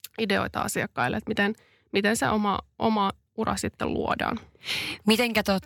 ideoita asiakkaille, että miten, miten se oma, oma ura sitten luodaan. Miten